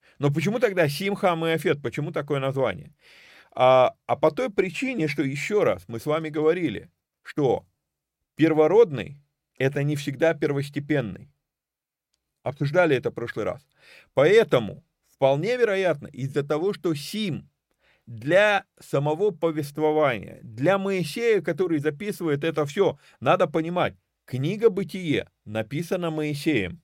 Но почему тогда СИМ, Хам и Афет? Почему такое название? А, а по той причине, что, еще раз, мы с вами говорили, что первородный это не всегда первостепенный. Обсуждали это в прошлый раз. Поэтому вполне вероятно, из-за того, что Сим для самого повествования, для Моисея, который записывает это все, надо понимать, книга Бытие написана Моисеем,